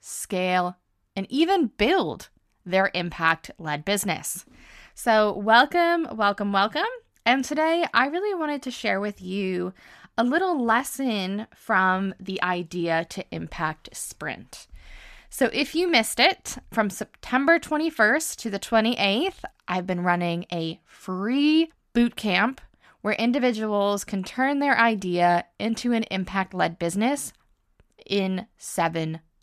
scale, and even build their impact led business. So, welcome, welcome, welcome. And today, I really wanted to share with you a little lesson from the idea to impact sprint. So, if you missed it, from September 21st to the 28th, I've been running a free boot camp where individuals can turn their idea into an impact led business in seven